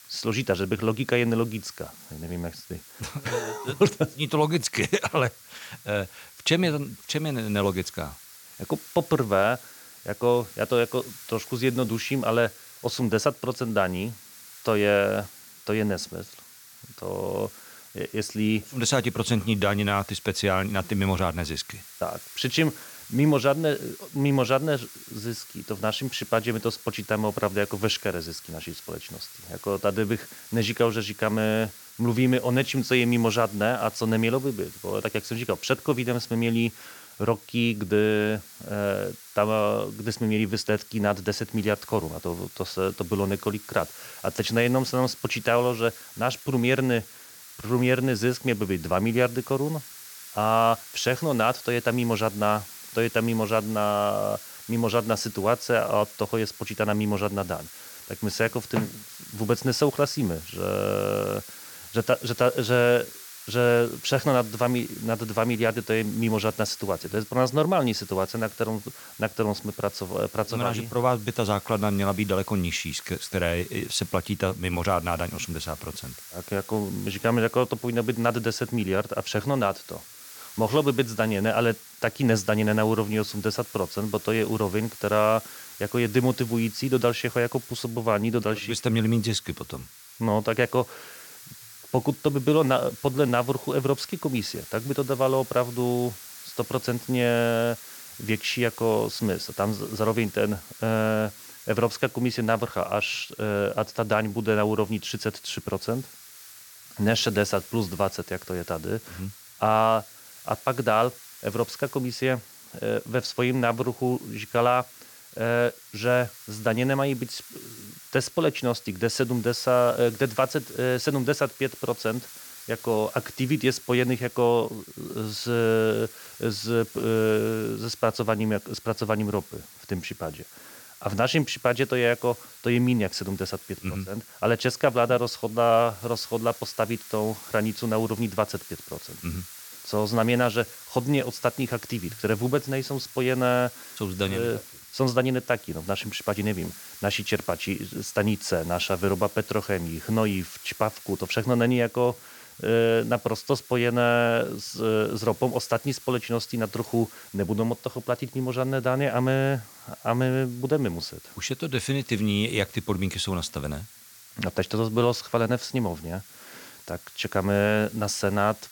złożyta, że bych logika jest logiczka, nie wiem jak z ty. Nie to logiczne, ale w czym jest je nielogiczna? Jako po ja to jako troszkę zjednoduśim, ale 80% dani to jest to je To Jestli, 80% danie na te specjalne, na te mimożarne zyski. Tak, przy czym mimo żadne, mimo żadne zyski, to w naszym przypadku my to spoczytamy naprawdę jako wyszkere zyski naszej społeczności. Jako, tady bych nie zikał, że říkamy, mówimy o niczym, co jest żadne, a co nie mieloby być. Bo tak jak sobie przed covid mieli roki, gdy, tam, gdy mieli wystawki nad 10 miliard korun, a to, to, se, to było niekolik krat. A też na jedną nam spoczytało, że nasz promierny promierny zysk miałby być 2 miliardy korun, a wszechno nad to jest ta mimo żadna, to jest ta mimo żadna, mimo żadna sytuacja, a od tego jest poczytana mimo żadna dana. Tak my sobie jako w tym w nie są so chlasimy, że, że ta, że, ta, że że wszechno nad, nad 2 miliardy to jest żadna sytuacja. To jest dla nas normalna sytuacja, na którą na którąśmy pracowa to znaczy, pracować. Normalnie by ta zakładna miała być daleko niższa, z której się płaci ta mimożadna dań 80%. Tak jako, że to powinno być nad 10 miliard, a wszechno nad to. Mogło by być zdaniene, ale takie niezdanione na poziomie 80%, bo to jest poziom, która jako jest demotywujący do dalszego jako posobowani, do dalszych. to mieli mieć potem. No tak jako Pokud to by było na, podle nawruchu Europejskiej Komisji, tak by to dawało prawdę, stuprocentnie wieksi jako smysł. tam z, zarówno ten, Europejska Komisja nawrucha aż, e, a ta dań będzie na poziomie 303%, nie 60 plus 20, jak to je tady. Mhm. A, a pak dal, Europejska Komisja e, we w swoim nawruchu, źkala, e, że zdanie nie mają być te społeczności, gdzie 75% jako aktywit jest jako z, z ze spracowaniem, jak, spracowaniem ropy w tym przypadzie. A w naszym przypadzie to jest mniej jak 75%, mhm. ale czeska władza rozchodła postawić tą granicę na równi 25%. Mhm co oznacza, że chodnie ostatnich aktywit, które w obecnej są spojene... Są zdanione takie. Są zdanie takie, no w naszym przypadku, nie wiem, nasi cierpaci, stanice, nasza wyroba petrochemii, w czpawku, to wszystko na niej jako y, na prosto spojene z, z ropą Ostatni społeczności na trochu nie będą od tego płacić mimo żadne dane, a my, a my U się to definitywnie, jak te podminki są nastawione? No też to było schwalone w snimownie. Tak, czekamy na Senat,